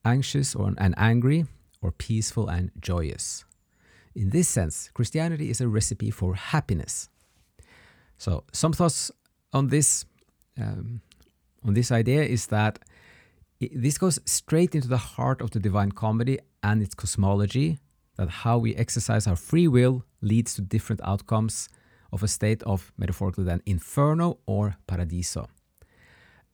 anxious and angry, or peaceful and joyous. In this sense, Christianity is a recipe for happiness. So, some thoughts on this, um, on this idea is that it, this goes straight into the heart of the Divine Comedy and its cosmology, that how we exercise our free will leads to different outcomes. Of a state of metaphorically, then inferno or paradiso.